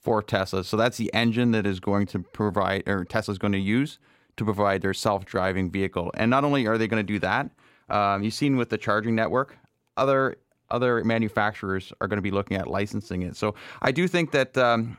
for tesla so that's the engine that is going to provide or tesla's going to use to provide their self-driving vehicle and not only are they going to do that um, you've seen with the charging network other other manufacturers are going to be looking at licensing it so i do think that um,